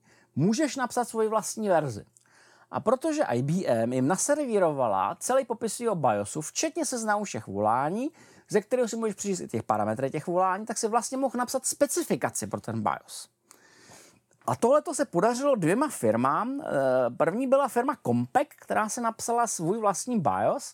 můžeš napsat svoji vlastní verzi. A protože IBM jim naservírovala celý popis jeho BIOSu, včetně se znau všech volání, ze kterého si můžeš přijít i těch parametry těch volání, tak si vlastně mohl napsat specifikaci pro ten BIOS. A tohle se podařilo dvěma firmám. První byla firma Compaq, která se napsala svůj vlastní BIOS.